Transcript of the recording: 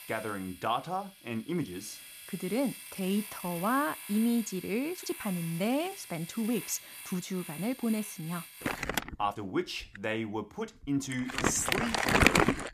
데이터 앤 이미지스. 그들은 데이터와 이미지를 수집하는 데 spent 2 weeks 2주간을 보냈으며 after which they were put into sleep mode